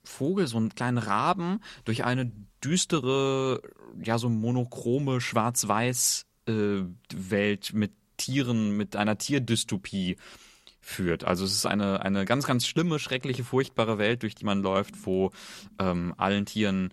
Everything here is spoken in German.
Vogel, so einen kleinen Raben durch eine düstere, ja, so monochrome Schwarz-Weiß-Welt äh, mit Tieren, mit einer Tierdystopie führt. Also es ist eine, eine ganz, ganz schlimme, schreckliche, furchtbare Welt, durch die man läuft, wo ähm, allen Tieren